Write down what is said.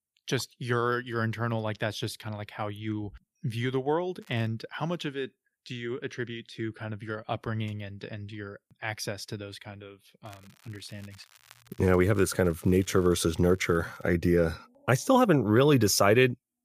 just your your internal like that's just kind of like how you view the world and how much of it do you attribute to kind of your upbringing and and your access to those kind of um understandings. Yeah, we have this kind of nature versus nurture idea. I still haven't really decided